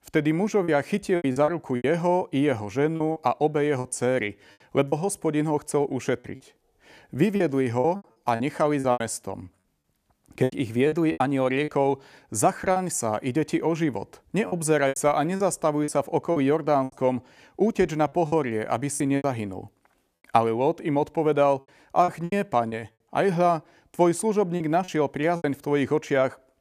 Vtedy mužovia chytili za ruku jeho i jeho ženu a obe jeho céry, lebo hospodin ho chcel ušetriť. Vyviedli ho a nechali za mestom, keď ich viedli ani o riekov, zachráň sa, ide ti o život. Neobzeraj sa a nezastavuj sa v okolí Jordánskom, úteč na pohorie, aby si nezahynul. Ale Lot im odpovedal, ach nie, pane, aj hľa, tvoj služobník našiel priazeň v tvojich očiach